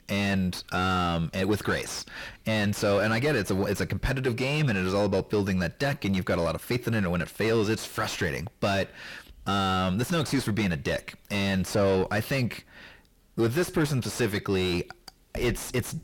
and um and with grace. And so, and I get it. It's a it's a competitive game, and it is all about building that deck. And you've got a lot of faith in it. And when it fails, it's frustrating. But um there's no excuse for being a dick. And so, I think with this person specifically. It's it's